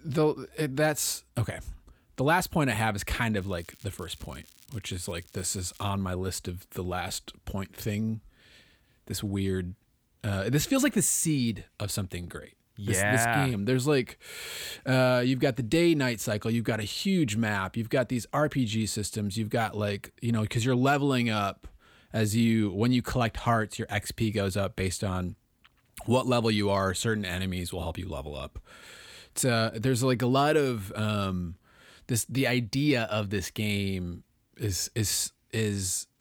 though that's okay. The last point I have is kind of like the first point, which is like, this is on my list of the last point thing, this weird, uh, this feels like the seed of something great. This, yeah. this game, there's like, uh, you've got the day-night cycle. You've got a huge map. You've got these RPG systems. You've got like, you know, because you're leveling up as you when you collect hearts, your XP goes up based on what level you are. Certain enemies will help you level up. So uh, there's like a lot of um, this the idea of this game is is is